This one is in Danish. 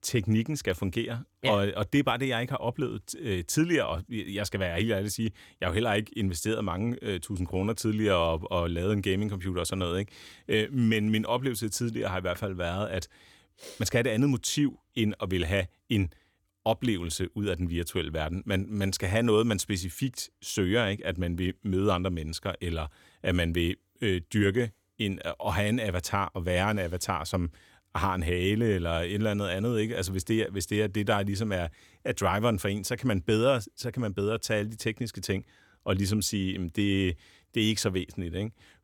teknikken skal fungere, ja. og, og det er bare det, jeg ikke har oplevet øh, tidligere, og jeg skal være helt ærlig at sige, jeg har jo heller ikke investeret mange tusind øh, kroner tidligere og, og lavet en gamingcomputer og sådan noget, ikke? Øh, men min oplevelse tidligere har i hvert fald været, at man skal have et andet motiv, end at vil have en oplevelse ud af den virtuelle verden. Man, man skal have noget, man specifikt søger, ikke at man vil møde andre mennesker, eller at man vil dyrke en, og have en avatar og være en avatar, som har en hale eller et eller andet andet. Altså, hvis, hvis, det er, det der ligesom er, er driveren for en, så kan, man bedre, så kan man bedre tage alle de tekniske ting og ligesom sige, at det, det er ikke så væsentligt. Ikke?